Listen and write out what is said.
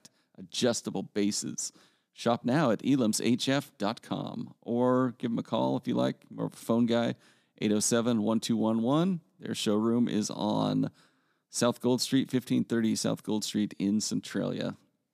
adjustable bases. Shop now at Elamshf.com or give them a call if you like. More phone guy. 807-1211. Their showroom is on South Gold Street, 1530 South Gold Street in Centralia.